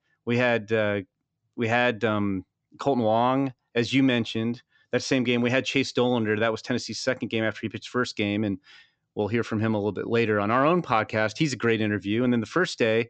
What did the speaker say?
we had, uh, we had um, Colton Wong, as you mentioned that same game, we had Chase Dolander. That was Tennessee's second game after he pitched first game. And, We'll hear from him a little bit later on our own podcast. He's a great interview. And then the first day,